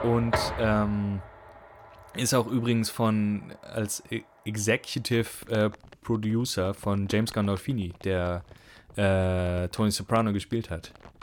Und, ähm, ist auch übrigens von, als Executive äh, Producer von James Gandolfini, der äh, Tony Soprano gespielt hat.